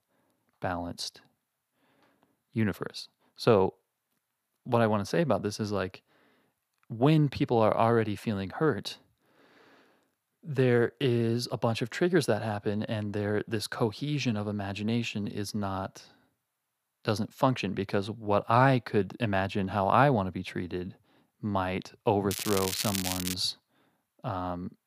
balanced universe so what i want to say about this is like when people are already feeling hurt, there is a bunch of triggers that happen, and there, this cohesion of imagination is not, doesn't function because what I could imagine how I want to be treated might overthrow someone's um,